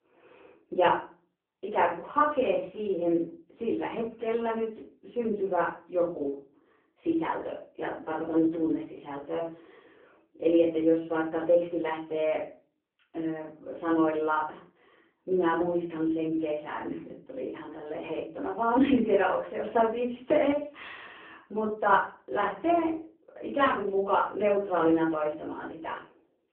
ja ikään kuin hakee siihen sillä hetkellä nyt syntyvä joku sisältö ja tarkoitan nyt tunnesisältöä. Eli että jos vaikka teksti lähtee sanoilla Minä muistan sen kesän. Nyt tuli ihan tälle heittona vaan, en tiedä onko se jostain biisistä edes. Mutta lähtee ikään kuin muka neutraalina toistamaan sitä